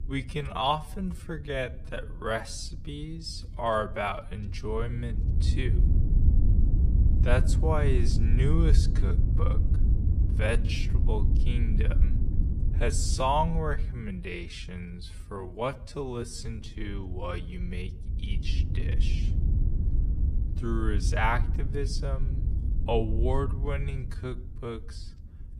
we can often forget that recipes are about enjoyment, too. That's why his newest cookbook, Vegetable Kingdom, has song recommendations for what to listen to while you make each dish. Through his activism, award winning cookbooks,